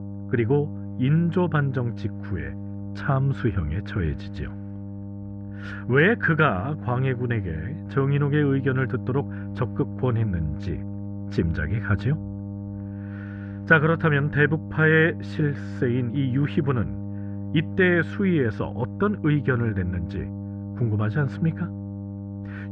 그리고 인조 반정 직후에 참수형에 처해지죠. 왜 그가 광해군에게 정인홍의 의견을 듣도록 적극 권했는지 짐작이 가죠 자, 그렇다면 대북파의 실세인 이유희부는이때 수위에서 어떤 의견을 냈는지 궁금하지 않습니까?